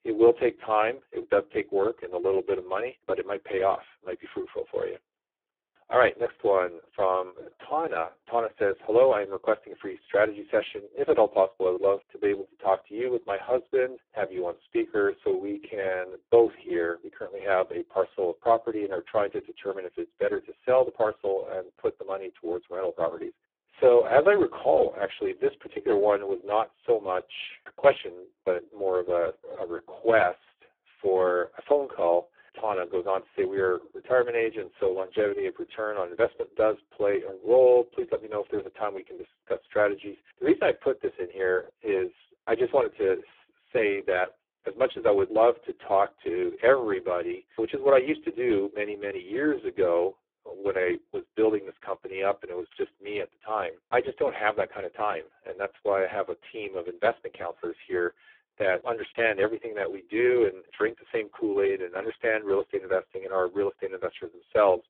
It will take time. It does take work and a little bit of money, but it might pay off, it might be fruitful for you. All right, next one from Tana. Tana says Hello, I am requesting a free strategy session. If at all possible, I would love to be able to talk to you with my husband, have you on speaker so we can both hear. We currently have a parcel of property and are trying to determine if it's better to sell the parcel and put the money towards rental properties. So, as I recall, actually, this particular one was not so much a question, but more of a, a request for a phone call. Tana goes on to say we are retirement age and so longevity of return on investment does play a role. Please let me know if there's a time we can discuss strategies. The reason I put this in here is I just wanted to say that as much as I would love to talk to everybody, which is what I used to do many, many years ago when I was building this company up and it was just me at the time. I just don't have that kind of time and that's why I have a team of investment counselors here. That understand everything that we do and drink the same Kool-Aid and understand real estate investing and are real estate investors themselves,